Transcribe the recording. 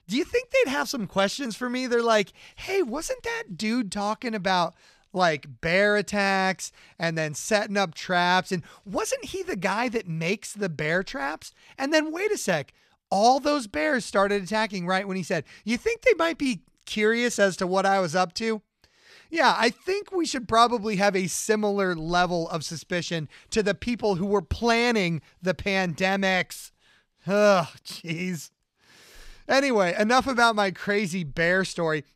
Do you think they'd have some questions for me? They're like, hey, wasn't that dude talking about like bear attacks and then setting up traps? And wasn't he the guy that makes the bear traps? And then wait a sec, all those bears started attacking right when he said, you think they might be curious as to what I was up to? yeah i think we should probably have a similar level of suspicion to the people who were planning the pandemics oh jeez anyway enough about my crazy bear story